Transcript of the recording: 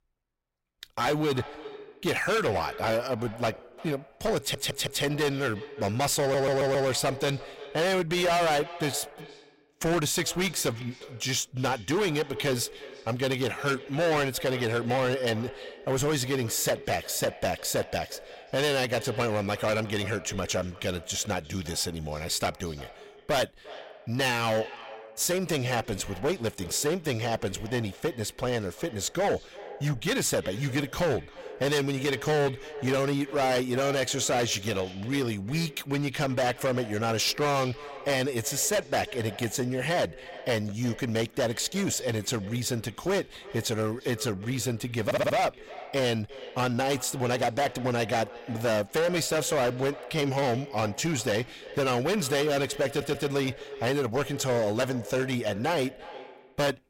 I would get hurt a lot I, I would like you know, pull a tendon or a muscle or something, and it would be all right, there's four to six weeks of just not doing it because I'm gonna get hurt more and it's gonna get hurt more. And I was always getting setbacks, setbacks, setbacks. And then I got to a point where I'm like, all right, I'm getting hurt too much. I'm gonna just not do this anymore. And I stopped doing it. But now same thing happens with weightlifting, same thing happens with any fitness plan or fitness goal you get a setback you get a cold and then when you get a cold you don't eat right you don't exercise you get a really weak when you come back from it you're not as strong and it's a setback and it gets in your head and you can make that excuse and it's a reason to quit it's a it's a reason to give up and on nights when i got back to when i got the family stuff so i went came home on tuesday then on wednesday unexpectedly i ended up working till 11:30 at night but